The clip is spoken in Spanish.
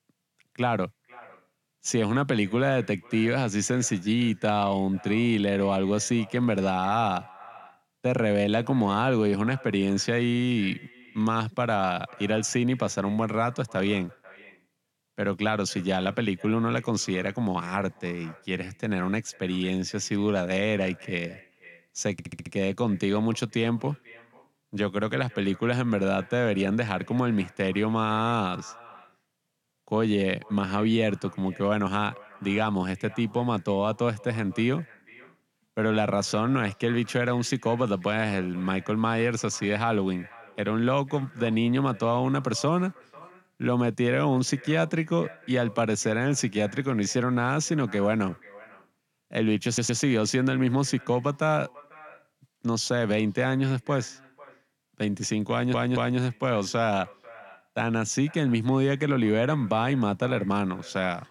claro, si es una película de detectives así sencillita o un thriller o algo así que en verdad te revela como algo y es una experiencia ahí más para ir al cine y pasar un buen rato, está bien. Pero claro, si ya la película uno la considera como arte y quieres tener una experiencia así duradera y que se quede contigo mucho tiempo. Yo creo que las películas en verdad te deberían dejar como el misterio más oye, más abierto, como que bueno, ja, digamos, este tipo mató a todo este gentío, pero la razón no es que el bicho era un psicópata, pues el Michael Myers así de Halloween, era un loco de niño mató a una persona, lo metieron a un psiquiátrico y al parecer en el psiquiátrico no hicieron nada, sino que bueno, el bicho siguió siendo el mismo psicópata no sé, 20 años después. 25 años después, o sea, tan así que el mismo día que lo liberan va y mata al hermano, o sea.